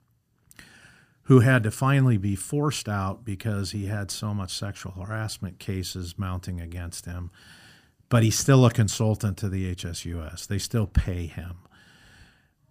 who had to finally be forced out because he had so much sexual harassment cases mounting against him. But he's still a consultant to the HSUS. They still pay him.